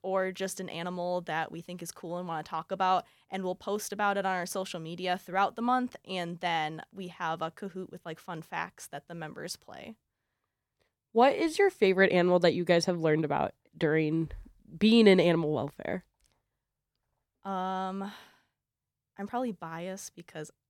or just an animal that we think is cool and want to talk about, and we'll post about it on our social media throughout the month. And then we have a Kahoot with like fun facts that the members play. What is your favorite animal that you guys have learned about during being in animal welfare? Um,. I'm probably biased because